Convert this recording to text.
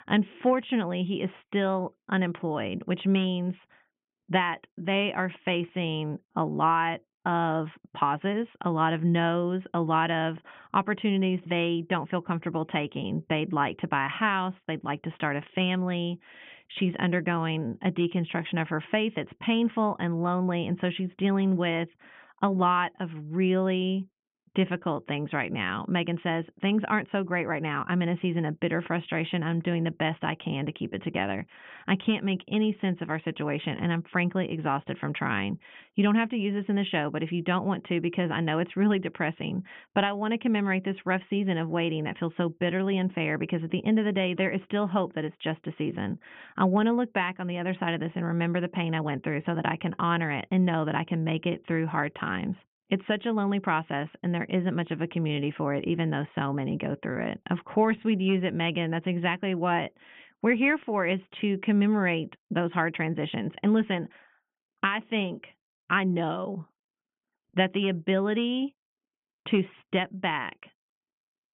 Unfortunately, he is still unemployed, which means that they are facing a lot of pauses a lot of no's a lot of opportunities they don't feel comfortable taking they'd like to buy a house they'd like to start a family she's undergoing a deconstruction of her faith it's painful and lonely and so she's dealing with a lot of really Difficult things right now. Megan says, Things aren't so great right now. I'm in a season of bitter frustration. I'm doing the best I can to keep it together. I can't make any sense of our situation, and I'm frankly exhausted from trying. You don't have to use this in the show, but if you don't want to, because I know it's really depressing. But I want to commemorate this rough season of waiting that feels so bitterly unfair, because at the end of the day, there is still hope that it's just a season. I want to look back on the other side of this and remember the pain I went through so that I can honor it and know that I can make it through hard times. It's such a lonely process and there isn't much of a community for it even though so many go through it. Of course we'd use it Megan, that's exactly what we're here for is to commemorate those hard transitions. And listen, I think I know that the ability to step back